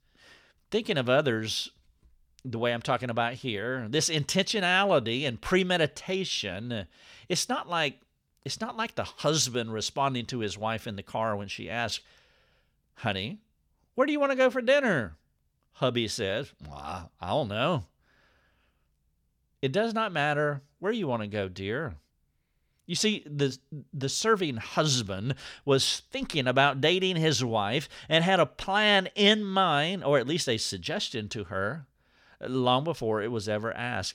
thinking of others. The way I'm talking about here, this intentionality and premeditation, it's not like it's not like the husband responding to his wife in the car when she asks, "Honey, where do you want to go for dinner?" Hubby says, well, "I don't know." It does not matter where you want to go, dear. You see, the the serving husband was thinking about dating his wife and had a plan in mind, or at least a suggestion to her long before it was ever